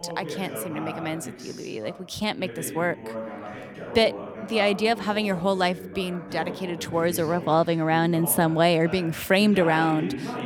I can't seem to make amends with you, Louis. Like, we can't make this work, but the idea of having your whole life being dedicated towards or revolving around in some way or being framed around